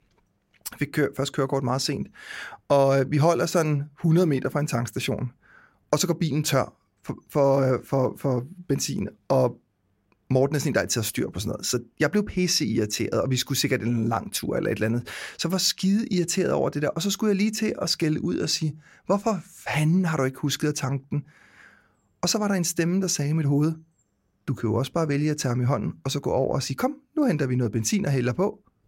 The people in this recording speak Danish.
Vi kører først kører meget sent. Og vi holder sådan 100 meter fra en tankstation. Og så går bilen tør for, for, for, for benzin. Og Morten er sådan en, der til at styre på sådan noget. Så jeg blev pisse irriteret, og vi skulle sikkert en lang tur eller et eller andet. Så jeg var skide irriteret over det der. Og så skulle jeg lige til at skælde ud og sige, hvorfor fanden har du ikke husket at tanke Og så var der en stemme, der sagde i mit hoved, du kan jo også bare vælge at tage ham i hånden, og så gå over og sige, kom, nu henter vi noget benzin og hælder på.